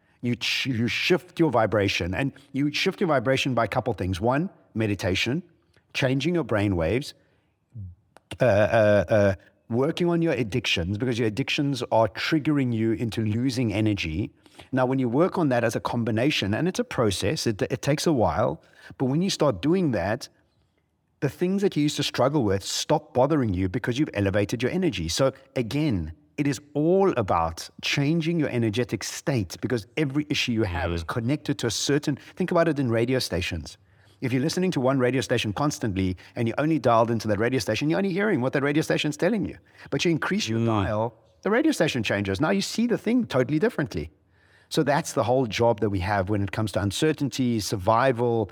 You, ch- you shift your vibration and you shift your vibration by a couple of things one meditation changing your brain waves uh, uh, uh, working on your addictions because your addictions are triggering you into losing energy now when you work on that as a combination and it's a process it, it takes a while but when you start doing that the things that you used to struggle with stop bothering you because you've elevated your energy so again it is all about changing your energetic state because every issue you have is connected to a certain. Think about it in radio stations. If you're listening to one radio station constantly and you're only dialed into that radio station, you're only hearing what that radio station is telling you. But you increase your no. dial, the radio station changes. Now you see the thing totally differently. So that's the whole job that we have when it comes to uncertainty, survival,